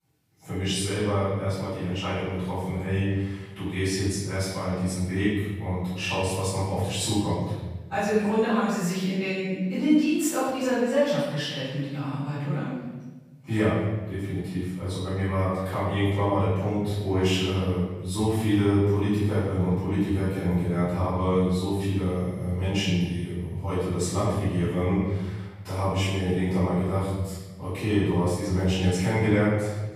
Für mich selber erstmal die Entscheidung getroffen, ey, du gehst jetzt erstmal diesen Weg und schaust, was noch auf dich zukommt. Also im Grunde haben sie sich in den, in den Dienst auch dieser Gesellschaft gestellt mit ihrer Arbeit, oder? Ja, definitiv. Also bei mir war, kam irgendwann mal der Punkt, wo ich äh, so viele Politikerinnen und Politiker kennengelernt habe, so viele äh, Menschen, die heute das Land regieren, da habe ich mir irgendwann mal gedacht, okay, du hast diese Menschen jetzt kennengelernt,